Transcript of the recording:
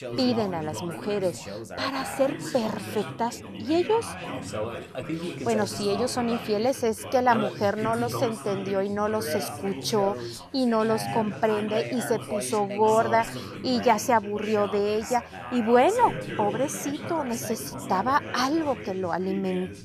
piden a las mujeres para ser perfectas y ellos. Bueno, si ellos son infieles es que la mujer no los entendió y no los escuchó y no los comprende y se puso gorda y ya se aburrió de ella y bueno, pobrecito necesitaba algo que lo